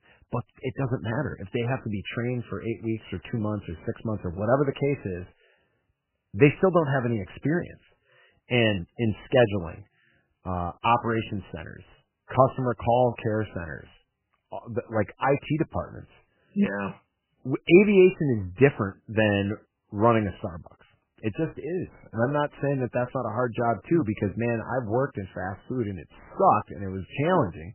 But it doesn't matter if they have to be trained for eight weeks or two months or six months or whatever the case is, they still don't have any experience. And in scheduling, uh, operation centers, customer call care centers, like IT departments. Yeah. Aviation is different than running a Starbucks. It just is. And I'm not saying that that's not a hard job, too, because, man, I've worked in fast food and it sucked and it was challenging.